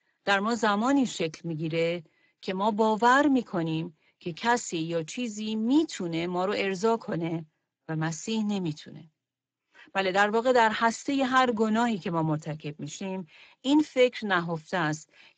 در ما زمانی شکل می که ما باور می که کسی یا چیزی می تونه ما رو ارضا کنه و مسیح نمی بله در واقع در هسته هر گناهی که ما مرتکب میشیم این فکر نهفته است